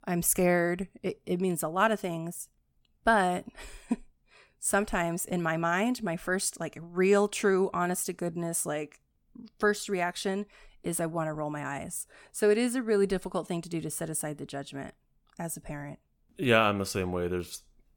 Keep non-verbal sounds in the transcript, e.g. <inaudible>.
I'm scared. It, it means a lot of things. But. <laughs> sometimes in my mind my first like real true honest to goodness like first reaction is i want to roll my eyes so it is a really difficult thing to do to set aside the judgment as a parent. yeah i'm the same way there's